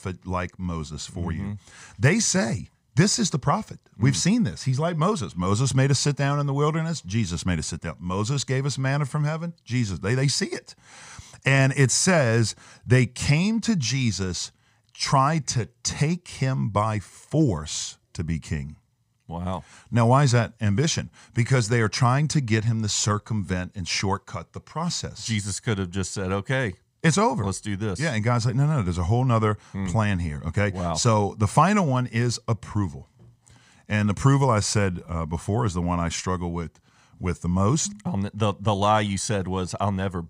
like Moses for mm-hmm. you. They say, This is the prophet. We've mm-hmm. seen this. He's like Moses. Moses made us sit down in the wilderness. Jesus made us sit down. Moses gave us manna from heaven. Jesus. They, they see it. And it says, They came to Jesus, tried to take him by force to be king. Wow. Now, why is that ambition? Because they are trying to get him to circumvent and shortcut the process. Jesus could have just said, Okay. It's over. Let's do this. Yeah, and guys, like no, no, no. There's a whole nother plan here. Okay, wow. so the final one is approval, and the approval. I said uh, before is the one I struggle with with the most. Um, the the lie you said was I'll never